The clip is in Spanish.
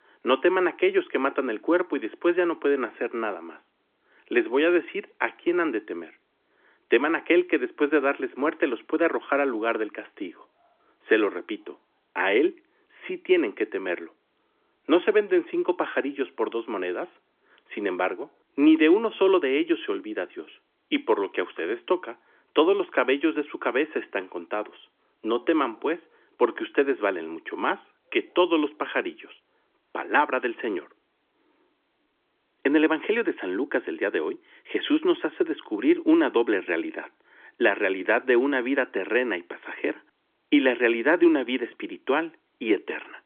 no teman a aquellos que matan el cuerpo y después ya no pueden hacer nada más. Les voy a decir a quién han de temer. Teman a aquel que después de darles muerte los puede arrojar al lugar del castigo. Se lo repito, a él sí tienen que temerlo. No se venden cinco pajarillos por dos monedas, sin embargo, ni de uno solo de ellos se olvida Dios. Y por lo que a ustedes toca, todos los cabellos de su cabeza están contados. No teman, pues, porque ustedes valen mucho más que todos los pajarillos. Palabra del Señor. En el Evangelio de San Lucas del día de hoy, Jesús nos hace descubrir una doble realidad: la realidad de una vida terrena y pasajera, y la realidad de una vida espiritual y eterna.